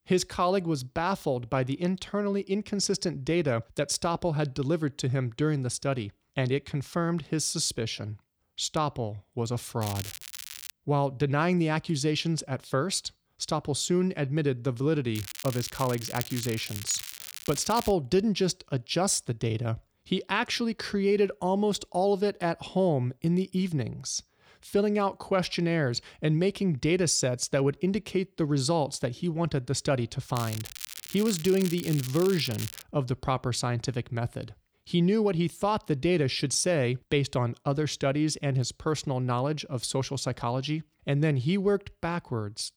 His colleague was baffled by the internally inconsistent data that Stoppel had delivered to him during the study, and it confirmed his suspicion. Stoppel was a fraud. While denying the accusations at first, Stoppel soon admitted the validity of his colleague's accusations. But Stoppel didn't just adjust the data. He actually created almost all of it at home in the evenings, filling out questionnaires and making data sets that would indicate the results that he wanted the study to find. He was doing the inversion of the proper scientific method. He knew what he thought the data should say based on other studies and his personal knowledge of social psychology, and then he worked backwards